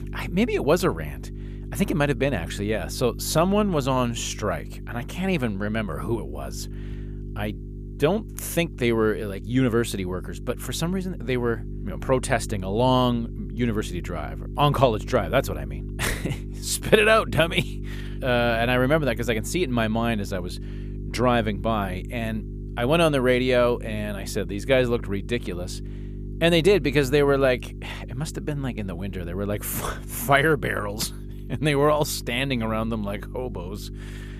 I, maybe it was a rant. I think it might have been actually. Yeah. So someone was on strike, and I can't even remember who it was. I don't think they were like university workers, but for some reason they were you know, protesting along University Drive, or on College Drive. That's what I mean. Spit it out, dummy. Uh, and I remember that because I can see it in my mind as I was driving by. And I went on the radio and I said, These guys looked ridiculous. And they did because they were like, it must have been like in the winter. They were like f- fire barrels and they were all standing around them like hobos.